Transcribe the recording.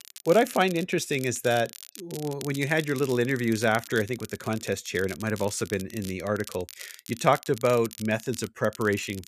What I find interesting is that when you had your little interviews after, I think with the contest chair and it might have also been in the article, you talked about methods of preparation